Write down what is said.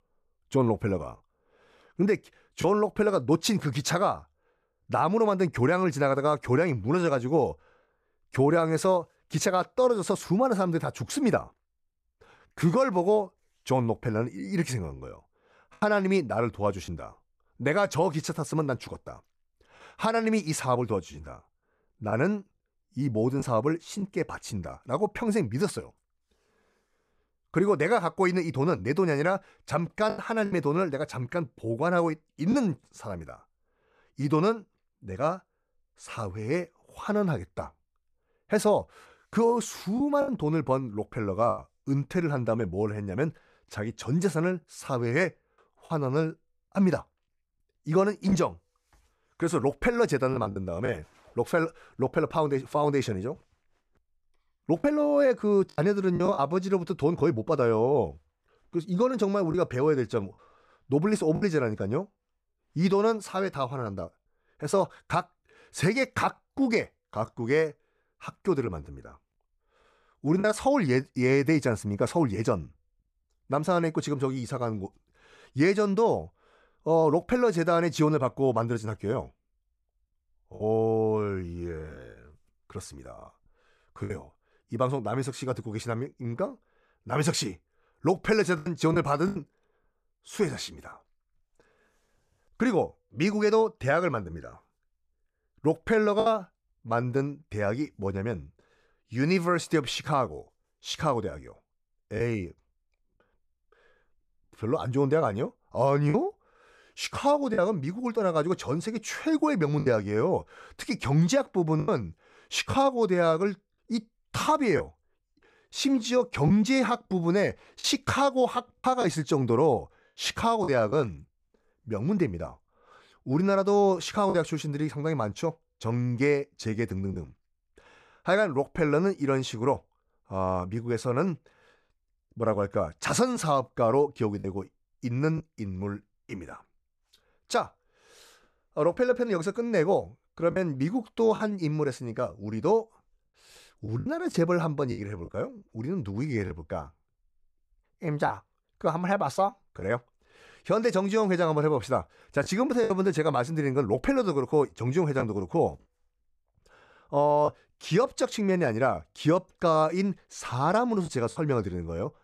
존 록펠러가. 근데 존 록펠러가 놓친 그 기차가 나무로 만든 교량을 지나가다가 교량이 무너져가지고 교량에서 기차가 떨어져서 수많은 사람들이 다 죽습니다. 그걸 보고 존 록펠라는 이렇게 생각한 거예요. 하나님이 나를 도와주신다. 내가 저 기차 탔으면 난 죽었다. 하나님이 이 사업을 도와주신다. 나는 이 모든 사업을 신께 바친다. 라고 평생 믿었어요. 그리고 내가 갖고 있는 이 돈은 내 돈이 아니라 잠깐 하나님의 돈을 내가 잠깐 보관하고 있는 사람이다. 이 돈은 내가 사회에 환원하겠다. 해서 그 수많은 돈을 번 록펠러가 은퇴를 한 다음에 뭘 했냐면 자기 전 재산을 사회에 환원을 합니다. 이거는 인정. 그래서 록펠러 재단을 만든 다음에 록펠러 록펠러 파운데이션, 파운데이션이죠. 록펠러의 그 자녀들은요. 아버지로부터 돈 거의 못 받아요. 그래서 이거는 정말 우리가 배워야 될 점. 노블리스 오블리즈라니까요이 돈은 사회에 다 환원한다. 해서 각 세계 각국의 각국의 학교들을 만듭니다. 우리나라 서울 예대 있지 않습니까? 서울 예전. 남산에 있고 지금 저기 이사가는 곳. 예전도 어, 록펠러 재단의 지원을 받고 만들어진 학교예요. 오, 예. 그렇습니다. 그래요. 이 방송 남희석 씨가 듣고 계신 인가? 남희석 씨 록펠러 재단 지원을 받은 수혜자 씨입니다. 그리고 미국에도 대학을 만듭니다. 록펠러가 만든 대학이 뭐냐면 유니버시티 오브 시카고 시카고 대학이요. 에이 별로 안 좋은 대학 아니요? 아니요. 시카고 대학은 미국을 떠나가지고 전 세계 최고의 명문대학이에요. 특히 경제학 부분은 시카고 대학을 이 탑이에요. 심지어 경제학 부분에 시카고 학파가 있을 정도로 시카고 대학은 명문대입니다. 우리나라도 시카고 대학 출신들이 상당히 많죠? 정계, 재계 등등등. 하여간, 록펠러는 이런 식으로, 미국에서는, 뭐라고 할까, 자선사업가로 기억이 되고 있는 인물입니다. 자, 록펠러 편은 여기서 끝내고, 그러면 미국도 한 인물 했으니까, 우리도 우리나라 재벌 한번 얘기를 해볼까요? 우리는 누구 얘기를 해볼까? 임자, 그거 한번 해봤어? 그래요. 현대 정주영 회장 한번 해봅시다. 자, 지금부터 여러분들 제가 말씀드리는 건, 록펠러도 그렇고, 정주영 회장도 그렇고, 어, 기업적 측면이 아니라, 기업가인 사람으로서 제가 설명을 드리는 거예요.